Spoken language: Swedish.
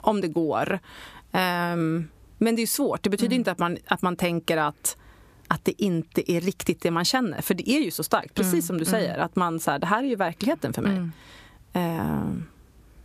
om det går. Eh, men det är svårt. Det betyder mm. inte att man, att man tänker att, att det inte är riktigt det man känner. för Det är ju så starkt, mm. precis som du mm. säger. att man, så här, Det här är ju verkligheten för mig. Mm.